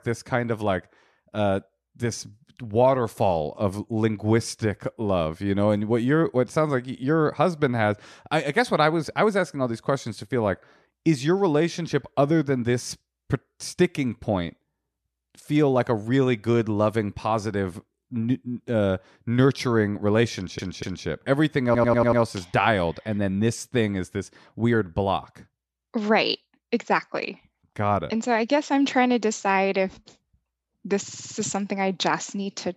this kind of like, uh, this waterfall of linguistic love, you know? And what you're, what sounds like your husband has, I, I guess what I was, I was asking all these questions to feel like, is your relationship other than this? Sticking point feel like a really good, loving, positive, n- uh, nurturing relationship. Everything else is dialed, and then this thing is this weird block. Right, exactly. Got it. And so I guess I'm trying to decide if this is something I just need to